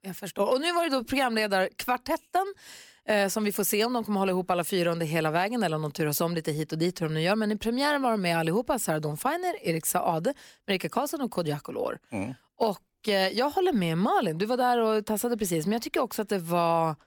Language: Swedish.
Jag förstår. Och nu var det då programledarkvartetten eh, som vi får se om de kommer hålla ihop alla fyra under hela vägen eller om de turas om lite hit och dit, hur de nu gör. Men i premiären var de med allihopa. Sarah Dawn Finer, Ade, Saade, Marika Karlsson och Kodjo Akolor. Mm. Jag håller med Malin, du var där och tassade precis men jag tycker också att det var...